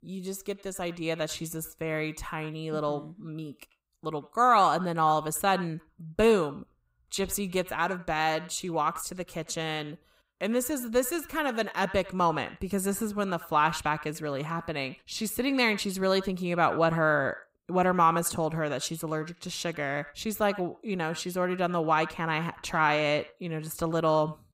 you just get this idea that she's this very tiny little mm-hmm. meek little girl and then all of a sudden boom gypsy gets out of bed she walks to the kitchen and this is this is kind of an epic moment because this is when the flashback is really happening she's sitting there and she's really thinking about what her what her mom has told her that she's allergic to sugar she's like you know she's already done the why can't i ha- try it you know just a little